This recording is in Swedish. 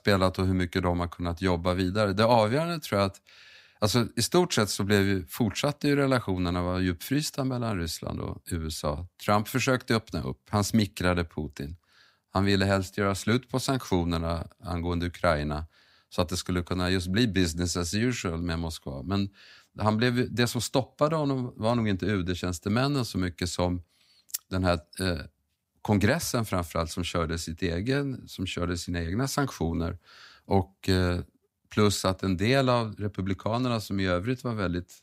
och hur mycket de har kunnat jobba vidare. Det avgörande tror jag att, alltså i stort sett så blev vi, fortsatte ju relationerna var vara djupfrysta mellan Ryssland och USA. Trump försökte öppna upp, han smickrade Putin. Han ville helst göra slut på sanktionerna angående Ukraina så att det skulle kunna just bli business as usual med Moskva. Men han blev, det som stoppade honom var nog inte UD-tjänstemännen så mycket som den här eh, kongressen framförallt, som körde sitt egen som körde sina egna sanktioner. och eh, Plus att en del av republikanerna som i övrigt var väldigt